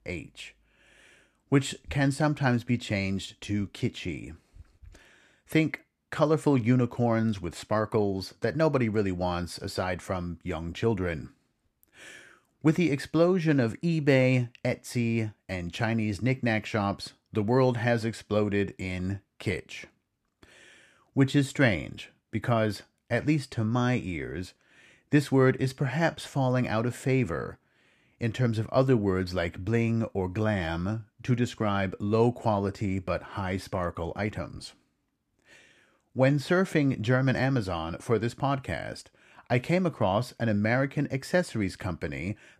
H, which can sometimes be changed to kitschy think colorful unicorns with sparkles that nobody really wants aside from young children with the explosion of ebay etsy and chinese knick-knack shops the world has exploded in kitsch which is strange because at least to my ears this word is perhaps falling out of favor in terms of other words like bling or glam to describe low quality but high sparkle items when surfing German Amazon for this podcast, I came across an American accessories company